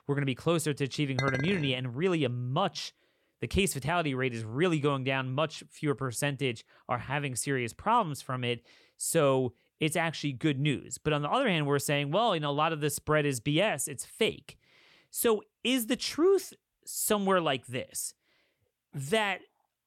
we're going to be closer to achieving herd immunity and really a much the case fatality rate is really going down, much fewer percentage are having serious problems from it. So it's actually good news. But on the other hand, we're saying, well, you know, a lot of the spread is BS, it's fake. So, is the truth somewhere like this that